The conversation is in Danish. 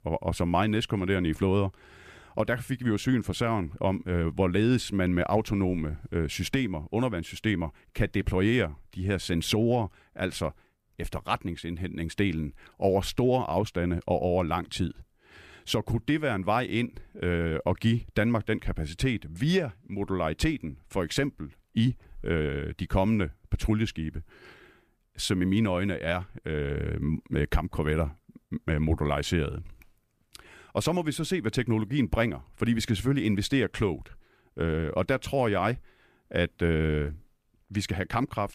og, og som mig næstkommanderende i flåder. Og der fik vi jo syn for søren om, øh, hvorledes man med autonome øh, systemer, undervandssystemer, kan deployere de her sensorer, altså efterretningsindhændingsdelen, over store afstande og over lang tid. Så kunne det være en vej ind øh, og give Danmark den kapacitet via modulariteten, for eksempel i øh, de kommende patruljeskibe, som i mine øjne er øh, med kampkorvetter med modulariseret. Og så må vi så se, hvad teknologien bringer, fordi vi skal selvfølgelig investere klogt. Øh, og der tror jeg, at øh, vi skal have